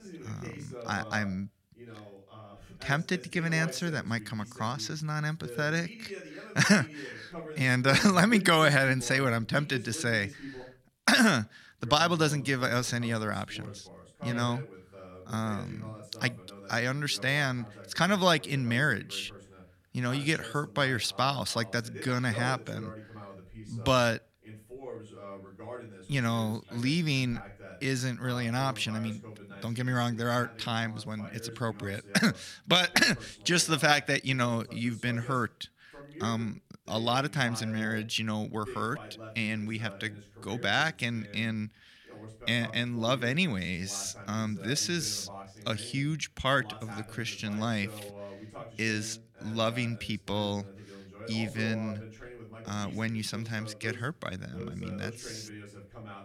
Mm. Um, I'm tempted to give an answer that might come across as non empathetic. And uh, let me go ahead and say what I'm tempted to say. the Bible doesn't give us any other options. You mm-hmm. know, um, I I understand it's kind of like in marriage. You know, you get hurt by your spouse, like that's gonna happen. But you know, leaving isn't really an option. I mean, don't get me wrong. There are times when it's appropriate. but just the fact that you know you've been hurt um a lot of times in marriage you know we're hurt and we have to go back and and and, and love anyways um this is a huge part of the christian life is loving people even uh, when you sometimes get hurt by them i mean that's